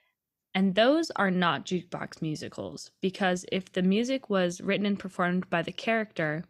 And those are not jukebox musicals because if the music was written and performed by the character,